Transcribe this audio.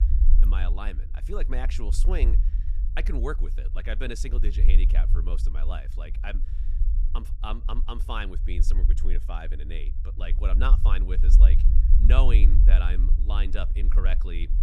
and my alignment. I feel like my actual swing, I can work with it. Like I've been a single digit handicap for most of my life. Like I'm, I'm, I'm, I'm, I'm fine with being somewhere between a five and an eight, but like what I'm not fine with is like, knowing that i'm lined up incorrectly